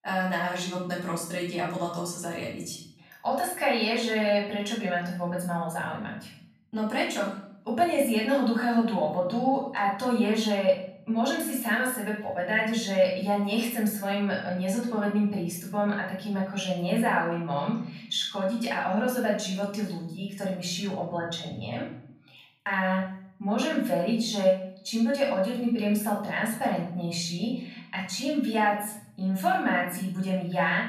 na životné prostredie a podľa toho sa zariadiť. Otázka je, že prečo by ma to vôbec malo zaujímať? No prečo? Úplne z jednoho duchého dôvodu a to je, že môžem si sama sebe povedať, že ja nechcem svojim nezodpovedným prístupom a takým akože nezáujmom škodiť a ohrozovať životy ľudí, ktorí mi šijú oblečenie. A môžem veriť, že čím bude odevný priemysel transparentnejší a čím viac informácií budem ja